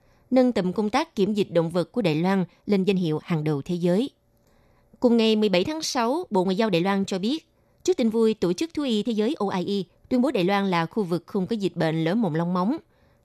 nâng tầm công tác kiểm dịch động vật của Đài Loan lên danh hiệu hàng đầu thế giới. Cùng ngày 17 tháng 6, Bộ Ngoại giao Đài Loan cho biết, trước tin vui, Tổ chức Thú y Thế giới OIE tuyên bố Đài Loan là khu vực không có dịch bệnh lỡ mồm long móng.